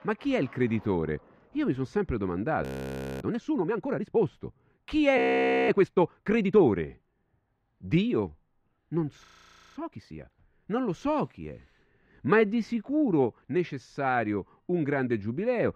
Ma chi è il creditore? Io mi sono sempre domandato, e nessuno mi ha ancora risposto: chi è questo creditore? Dio? Non so chi sia, non lo so chi è, ma è di sicuro necessario un grande giubileo.